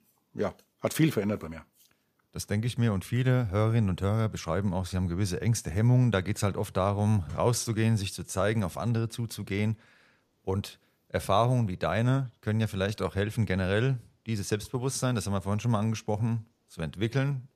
ja, hat viel verändert bei mir. Das denke ich mir und viele Hörerinnen und Hörer beschreiben auch, sie haben gewisse Ängste, Hemmungen. Da geht es halt oft darum, rauszugehen, sich zu zeigen, auf andere zuzugehen. Und Erfahrungen wie deine können ja vielleicht auch helfen, generell dieses Selbstbewusstsein, das haben wir vorhin schon mal angesprochen, zu entwickeln,